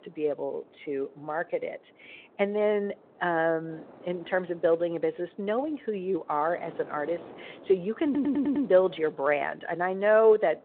to be able to market it and then um in terms of building a business, knowing who you are as an artist, so you can build your brand and I know that